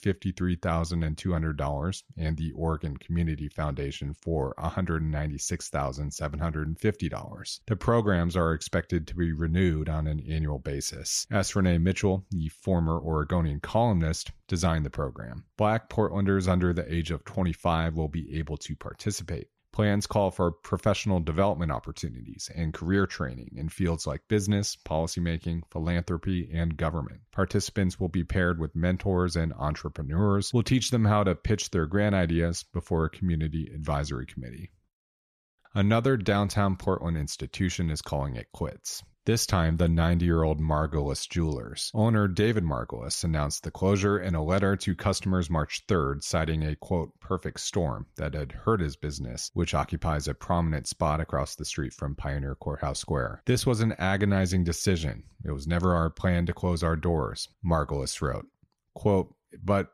$753,200 and the Oregon. Community Foundation for $196,750. The programs are expected to be renewed on an annual basis. S. Renee Mitchell, the former Oregonian columnist, designed the program. Black Portlanders under the age of 25 will be able to participate. Plans call for professional development opportunities and career training in fields like business, policymaking, philanthropy, and government. Participants will be paired with mentors and entrepreneurs will teach them how to pitch their grant ideas before a community advisory committee. Another downtown Portland institution is calling it quits. This time the ninety year old Margulis Jewelers. Owner David Margulis announced the closure in a letter to customers March 3rd, citing a quote, perfect storm that had hurt his business, which occupies a prominent spot across the street from Pioneer Courthouse Square. This was an agonizing decision. It was never our plan to close our doors, Margulis wrote. Quote. But